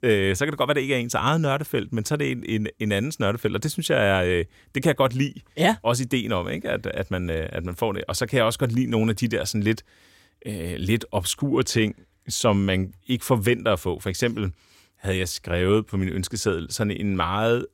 Øh, så kan det godt være, at det ikke er ens eget nørdefelt, men så er det en, en, en andens nørdefelt, og det synes jeg er, øh, det kan jeg godt lide. Ja. Også ideen om, ikke? At, at, man, øh, at man får det. Og så kan jeg også godt lide nogle af de der sådan lidt øh, lidt obskure ting, som man ikke forventer at få. For eksempel, havde jeg skrevet på min ønskeseddel sådan en meget øh,